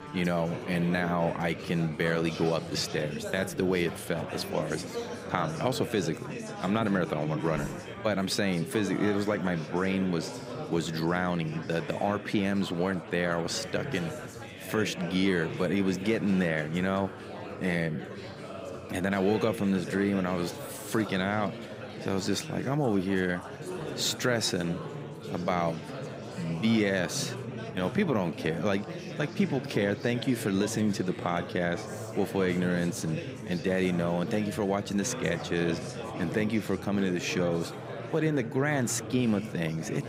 You know, and now I can barely go up the stairs. That's the way it felt as far as comedy. Also physically, I'm not a marathon runner, but I'm saying physically, it was like my brain was was drowning. the The RPMs weren't there. I was stuck in first gear, but it was getting there. You know. And, and then I woke up from this dream and I was freaking out. So I was just like, I'm over here stressing about BS. You know, people don't care. Like, like people care. Thank you for listening to the podcast Wolf of Ignorance and, and Daddy No. And thank you for watching the sketches and thank you for coming to the shows. But in the grand scheme of things, it